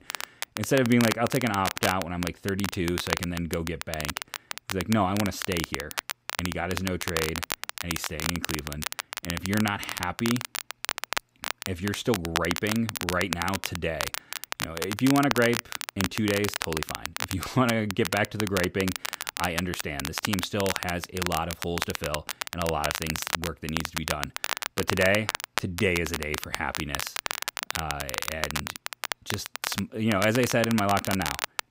Instead of being like, "I'll take an opt out when I'm like thirty-two, so I can then go get bank," he's like, "No, I want to stay here." And he got his no trade, and he's staying in Cleveland. And if you're not happy if you're still griping right now today you know if you want to gripe in two days totally fine if you want to get back to the griping i understand this team still has a lot of holes to fill and a lot of things work that needs to be done but today today is a day for happiness uh, and just you know as i said in my lockdown now